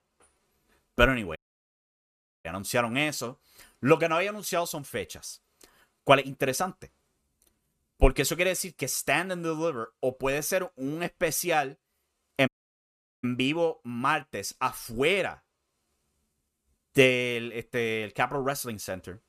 Pero anyway, anunciaron eso. Lo que no había anunciado son fechas. ¿Cuál es interesante? Porque eso quiere decir que Stand and Deliver o puede ser un especial en vivo martes afuera del este, el Capital Wrestling Center